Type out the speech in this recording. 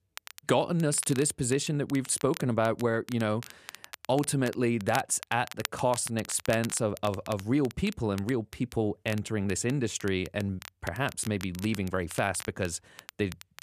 gotten us to this position that we've spoken about, where you know ultimately, that's at the cost and expense of, of, of real people and real people entering this industry and perhaps maybe leaving very fast because they